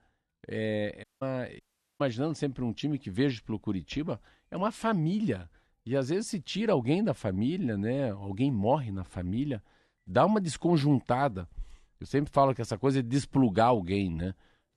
É, é uma. imaginando sempre um time que vejo pelo Curitiba, é uma família. E às vezes se tira alguém da família, né, alguém morre na família, dá uma desconjuntada. Eu sempre falo que essa coisa é desplugar alguém. Né?